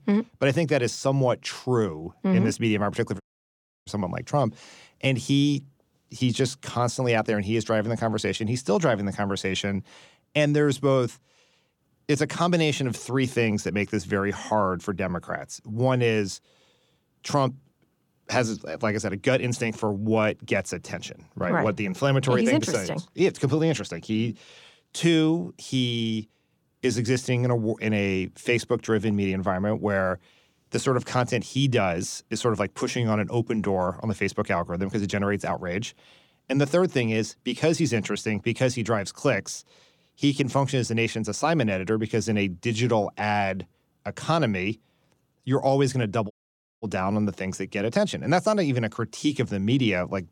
but i think that is somewhat true mm-hmm. in this media environment particularly for someone like trump and he he's just constantly out there and he is driving the conversation he's still driving the conversation and there's both it's a combination of three things that make this very hard for Democrats. One is Trump has, like I said, a gut instinct for what gets attention, right? right. What the inflammatory yeah, thing decides. Yeah, it's completely interesting. He, Two, he is existing in a, in a Facebook-driven media environment where the sort of content he does is sort of like pushing on an open door on the Facebook algorithm because it generates outrage. And the third thing is because he's interesting, because he drives clicks— he can function as the nation's assignment editor because in a digital ad economy you're always going to double down on the things that get attention and that's not even a critique of the media like